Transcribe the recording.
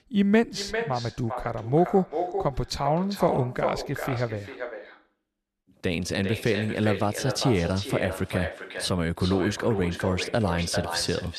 imens Mamadou Katamoko kom på tavlen for ungarske Fehavær. Dagens anbefaling er Lavazza Theater for Afrika, som er økologisk og Rainforest Alliance certificeret.